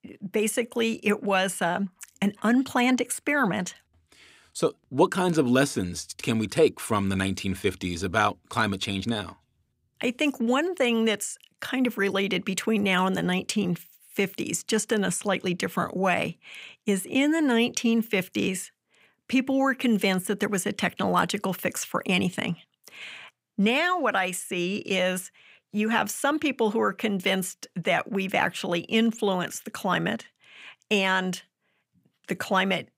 basically, it was uh, an unplanned experiment. So, what kinds of lessons can we take from the 1950s about climate change now? I think one thing that's kind of related between now and the 1950s. 50s, just in a slightly different way, is in the 1950s, people were convinced that there was a technological fix for anything. Now, what I see is you have some people who are convinced that we've actually influenced the climate and the climate